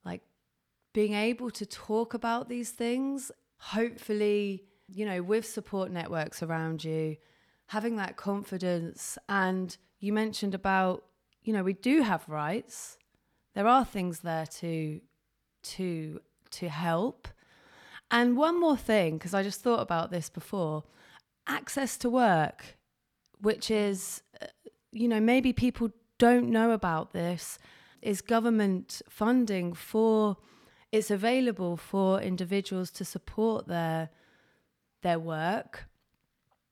like being able to talk about these things hopefully you know with support networks around you having that confidence and you mentioned about you know we do have rights there are things there to to to help and one more thing cuz i just thought about this before access to work which is you know maybe people don't know about this is government funding for it's available for individuals to support their, their work.